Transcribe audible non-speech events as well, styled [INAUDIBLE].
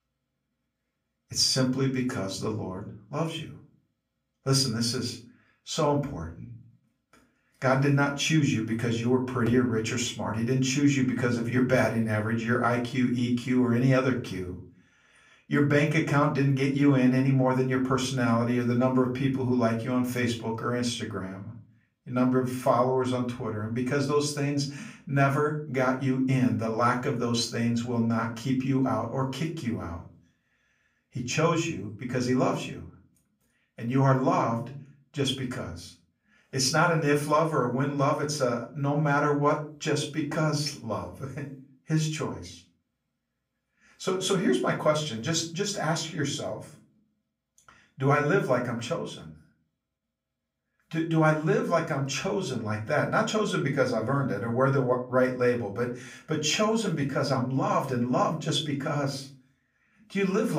It's simply because the Lord loves you. Listen, this is so important. God did not choose you because you were pretty or rich or smart. He didn't choose you because of your batting average, your IQ, EQ, or any other Q. Your bank account didn't get you in any more than your personality or the number of people who like you on Facebook or Instagram, your number of followers on Twitter. And because those things never got you in, the lack of those things will not keep you out or kick you out. He chose you because he loves you and you are loved just because it's not an if love or a when love it's a no matter what just because love [LAUGHS] his choice so so here's my question just just ask yourself do i live like i'm chosen do, do i live like i'm chosen like that not chosen because i've earned it or wear the right label but but chosen because i'm loved and loved just because do you live